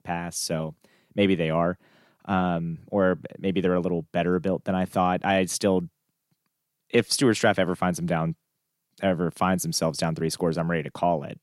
pass, so maybe they are, um, or maybe they're a little better built than I thought. I still if stuart straff ever finds them down ever finds themselves down three scores i'm ready to call it